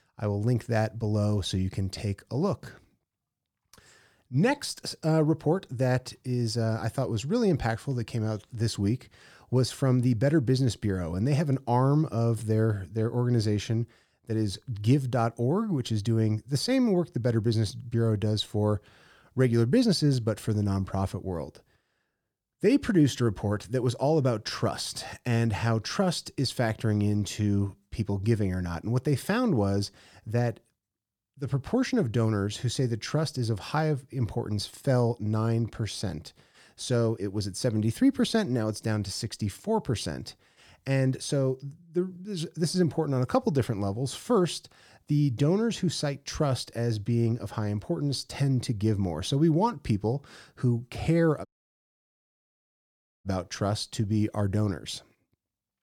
I will link that below so you can take a look. Next uh, report that is uh, I thought was really impactful that came out this week was from the Better Business Bureau, and they have an arm of their their organization that is give.org which is doing the same work the better business bureau does for regular businesses but for the nonprofit world they produced a report that was all about trust and how trust is factoring into people giving or not and what they found was that the proportion of donors who say the trust is of high importance fell 9% so it was at 73% now it's down to 64% and so, this is important on a couple different levels. First, the donors who cite trust as being of high importance tend to give more. So, we want people who care about trust to be our donors.